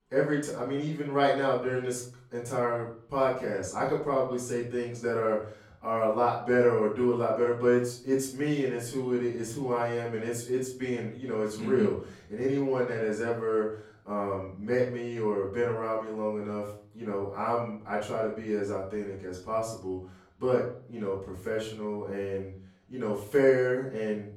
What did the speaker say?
every t- i mean even right now during this entire podcast i could probably say things that are are a lot better or do a lot better but it's it's me and it's who it is it's who i am and it's it's being you know it's mm-hmm. real and anyone that has ever um met me or been around me long enough you know i'm i try to be as authentic as possible but you know professional and you know, fair and